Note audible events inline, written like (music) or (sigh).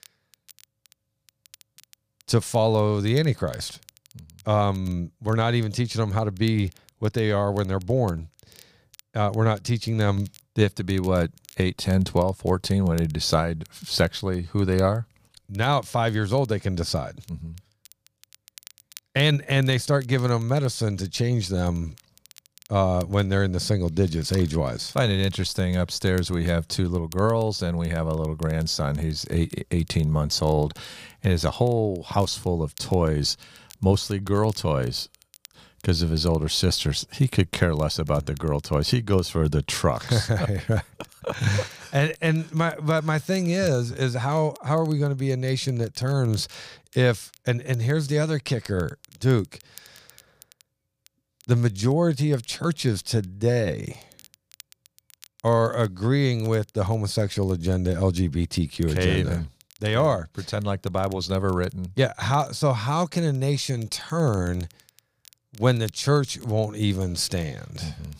to follow the antichrist mm-hmm. um we're not even teaching them how to be what they are when they're born uh, we're not teaching them they have to be what 8, 10, 12, 14, when they decide sexually who they are. now at five years old, they can decide. Mm-hmm. and and they start giving them medicine to change them uh, when they're in the single digits, age-wise. I find it interesting. upstairs, we have two little girls, and we have a little grandson who's eight, 18 months old. And it's a whole house full of toys, mostly girl toys. because of his older sisters, he could care less about the girl toys. he goes for the trucks. (laughs) (laughs) (laughs) and and my but my thing is is how, how are we gonna be a nation that turns if and, and here's the other kicker, Duke the majority of churches today are agreeing with the homosexual agenda LGBTQ okay, agenda. They, they are pretend like the Bible's never written. Yeah, how so how can a nation turn when the church won't even stand?